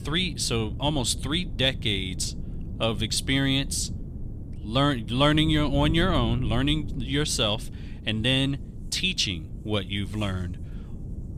three, so almost three decades of experience learn, learning your, on your own, learning yourself and then teaching what you've learned.